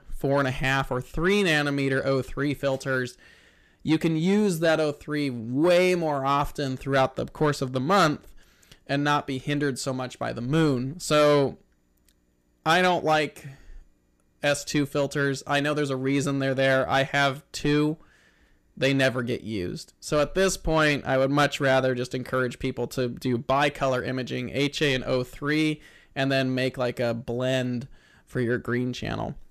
four and a half or three nanometer O3 filters, you can use that O3 way more often throughout the course of the month and not be hindered so much by the moon. So, I don't like S2 filters. I know there's a reason they're there. I have two, they never get used. So, at this point, I would much rather just encourage people to do bicolor imaging, HA and O3, and then make like a blend for your green channel.